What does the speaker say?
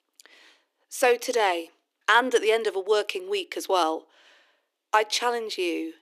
So today, and at the end of a working week as well, I challenge you